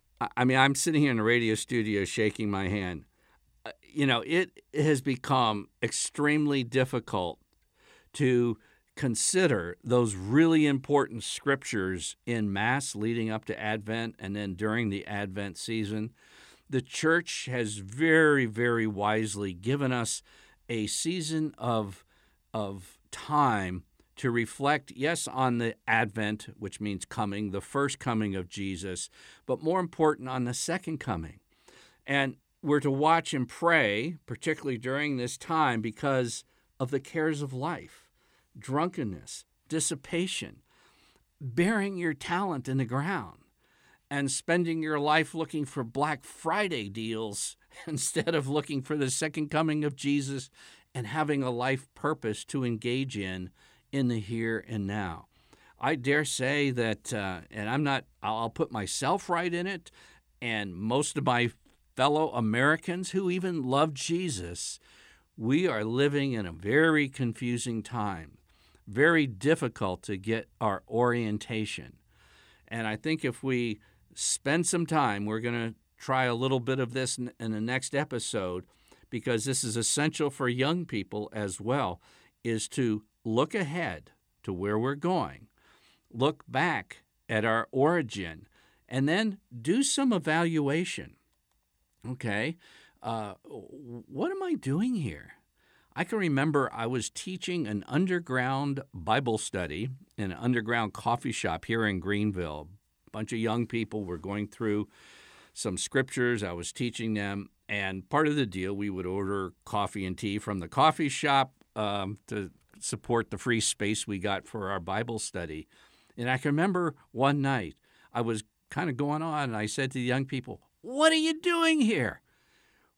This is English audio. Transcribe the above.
I mean, I'm sitting here in a radio studio shaking my hand you know it has become extremely difficult to consider those really important scriptures in mass leading up to advent and then during the advent season the church has very very wisely given us a season of of time to reflect yes on the advent which means coming the first coming of jesus but more important on the second coming and were to watch and pray particularly during this time because of the cares of life drunkenness dissipation burying your talent in the ground and spending your life looking for black friday deals instead of looking for the second coming of jesus and having a life purpose to engage in in the here and now i dare say that uh, and i'm not i'll put myself right in it and most of my Fellow Americans who even love Jesus, we are living in a very confusing time, very difficult to get our orientation. And I think if we spend some time, we're going to try a little bit of this in the next episode, because this is essential for young people as well, is to look ahead to where we're going, look back at our origin, and then do some evaluation. Okay, uh, what am I doing here? I can remember I was teaching an underground Bible study in an underground coffee shop here in Greenville. A bunch of young people were going through some scriptures. I was teaching them, and part of the deal, we would order coffee and tea from the coffee shop um, to support the free space we got for our Bible study. And I can remember one night I was kind of going on and I said to the young people, what are you doing here?